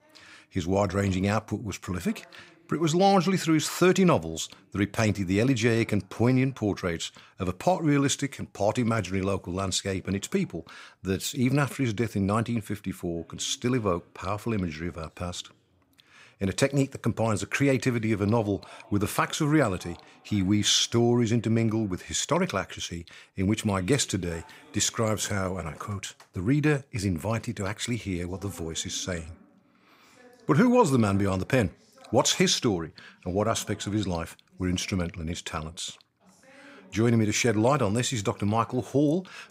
His wide ranging output was prolific. But it was largely through his 30 novels that he painted the elegiac and poignant portraits of a part realistic and part imaginary local landscape and its people that, even after his death in 1954, can still evoke powerful imagery of our past. In a technique that combines the creativity of a novel with the facts of reality, he weaves stories intermingled with historical accuracy, in which my guest today describes how, and I quote, the reader is invited to actually hear what the voice is saying. But who was the man behind the pen? What's his story, and what aspects of his life were instrumental in his talents? Joining me to shed light on this is Dr. Michael Hall,